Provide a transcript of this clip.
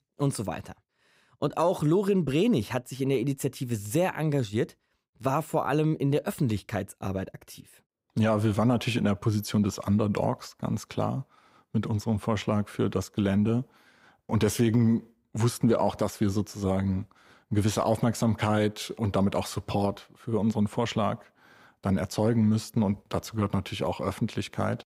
und so weiter. Und auch Lorin Brenig hat sich in der Initiative sehr engagiert, war vor allem in der Öffentlichkeitsarbeit aktiv. Ja, wir waren natürlich in der Position des Underdogs, ganz klar, mit unserem Vorschlag für das Gelände. Und deswegen wussten wir auch, dass wir sozusagen eine gewisse Aufmerksamkeit und damit auch Support für unseren Vorschlag dann erzeugen müssten. Und dazu gehört natürlich auch Öffentlichkeit.